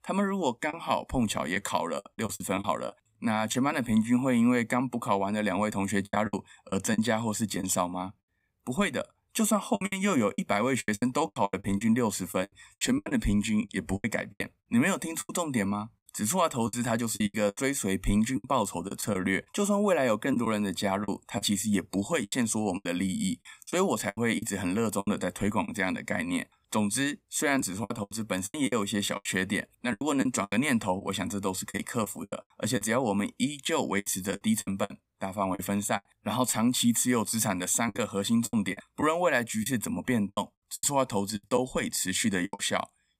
他们如果刚好碰巧也考了六十分，好了。那全班的平均会因为刚补考完的两位同学加入而增加或是减少吗？不会的，就算后面又有一百位学生都考了平均六十分，全班的平均也不会改变。你没有听出重点吗？指数化、啊、投资它就是一个追随平均报酬的策略，就算未来有更多人的加入，它其实也不会限缩我们的利益，所以我才会一直很热衷的在推广这样的概念。总之，虽然指数化投资本身也有一些小缺点，那如果能转个念头，我想这都是可以克服的。而且，只要我们依旧维持着低成本、大范围分散，然后长期持有资产的三个核心重点，不论未来局势怎么变动，指数化投资都会持续的有效